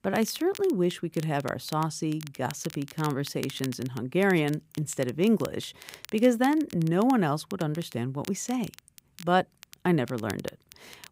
but I certainly wish we could have our saucy, gossipy conversations in Hungarian instead of English, because then no one else would understand what we say. But I never learned it,